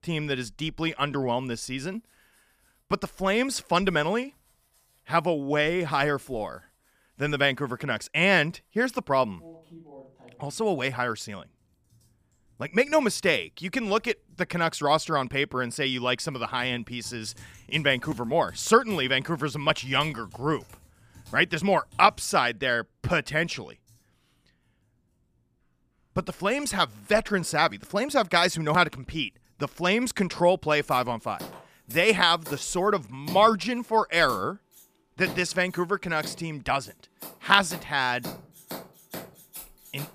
team that is deeply underwhelmed this season. But the Flames fundamentally have a way higher floor than the Vancouver Canucks. And here's the problem also a way higher ceiling. Like, make no mistake, you can look at the Canucks roster on paper and say you like some of the high end pieces in Vancouver more. Certainly Vancouver's a much younger group right there's more upside there potentially but the flames have veteran savvy the flames have guys who know how to compete the flames control play 5 on 5 they have the sort of margin for error that this vancouver canucks team doesn't hasn't had in